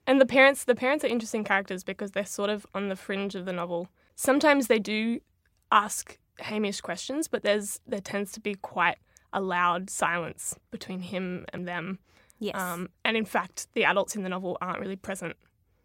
and the parents—the parents are interesting characters because they're sort of on the fringe of the novel. Sometimes they do ask Hamish questions, but there's there tends to be quite a loud silence between him and them. Yes, um, and in fact, the adults in the novel aren't really present